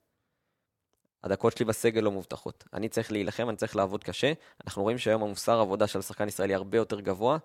הדקות שלי בסגל לא מובטחות. אני צריך להילחם, אני צריך לעבוד קשה. אנחנו רואים שהיום המוסר עבודה של שחקן ישראלי הרבה יותר גבוה,